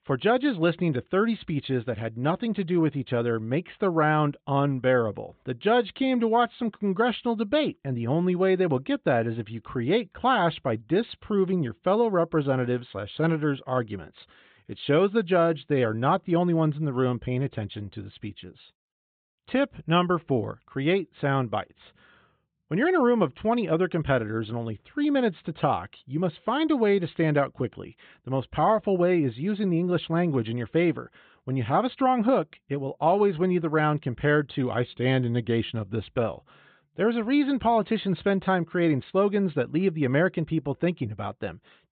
for judges listening to thirty speeches that had nothing to do with each other makes the round unbearable the judge came to watch some congressional debate and the only way they will get that is if you create clash by disproving your fellow representatives slash senators arguments it shows the judge they are not the only ones in the room paying attention to the speeches tip number four create sound bites when you're in a room of 20 other competitors and only three minutes to talk, you must find a way to stand out quickly. The most powerful way is using the English language in your favor. When you have a strong hook, it will always win you the round compared to I stand in negation of this bill. There is a reason politicians spend time creating slogans that leave the American people thinking about them.